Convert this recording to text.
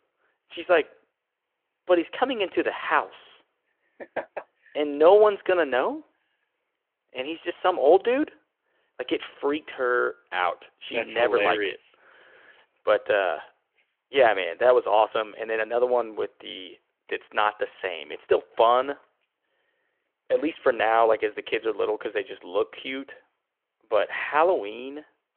she's like but he's coming into the house and no one's gonna know and he's just some old dude like it freaked her out she that's never hilarious. liked it but uh yeah man that was awesome and then another one with the that's not the same it's still fun at least for now like as the kids are little because they just look cute but Halloween